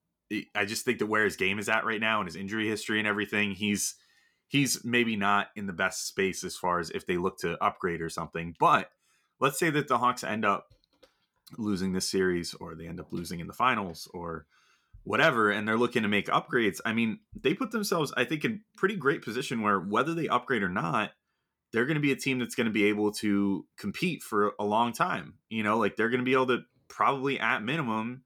i just think that where his game is at right now and his injury history and everything he's he's maybe not in the best space as far as if they look to upgrade or something but let's say that the hawks end up losing this series or they end up losing in the finals or whatever and they're looking to make upgrades. I mean, they put themselves i think in a pretty great position where whether they upgrade or not, they're going to be a team that's going to be able to compete for a long time. You know, like they're going to be able to probably at minimum